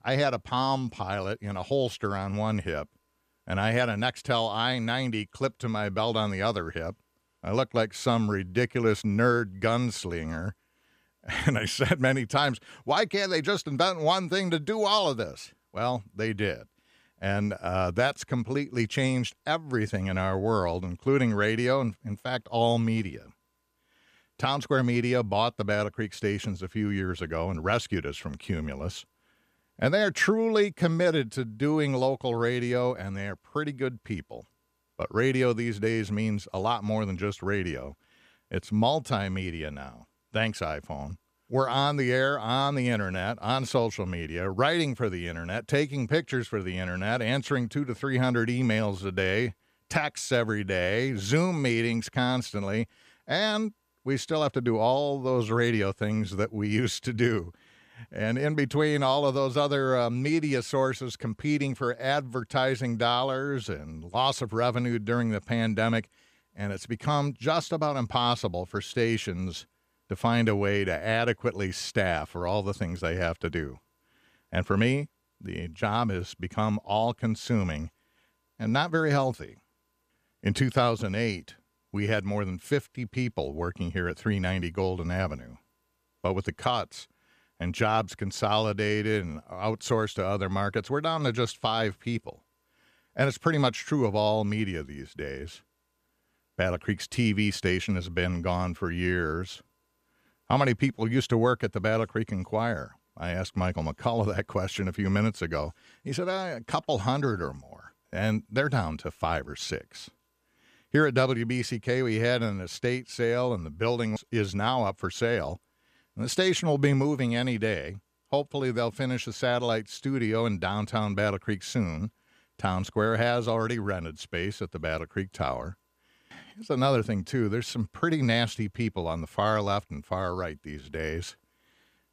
I had a Palm Pilot in a holster on one hip, and I had an Nextel i90 clipped to my belt on the other hip. I looked like some ridiculous nerd gunslinger. And I said many times, why can't they just invent one thing to do all of this? Well, they did. And uh, that's completely changed everything in our world, including radio and, in fact, all media. Townsquare Media bought the Battle Creek stations a few years ago and rescued us from Cumulus. And they're truly committed to doing local radio, and they're pretty good people. But radio these days means a lot more than just radio. It's multimedia now. Thanks iPhone. We're on the air, on the internet, on social media, writing for the internet, taking pictures for the internet, answering two to three hundred emails a day, texts every day, Zoom meetings constantly, and we still have to do all those radio things that we used to do. And in between all of those other uh, media sources competing for advertising dollars and loss of revenue during the pandemic, and it's become just about impossible for stations to find a way to adequately staff for all the things they have to do. And for me, the job has become all consuming and not very healthy. In 2008, we had more than 50 people working here at 390 Golden Avenue, but with the cuts. And jobs consolidated and outsourced to other markets. We're down to just five people, and it's pretty much true of all media these days. Battle Creek's TV station has been gone for years. How many people used to work at the Battle Creek Enquirer? I asked Michael McCullough that question a few minutes ago. He said ah, a couple hundred or more, and they're down to five or six. Here at WBCK, we had an estate sale, and the building is now up for sale. And the station will be moving any day. Hopefully, they'll finish the satellite studio in downtown Battle Creek soon. Town Square has already rented space at the Battle Creek Tower. Here's another thing, too. There's some pretty nasty people on the far left and far right these days,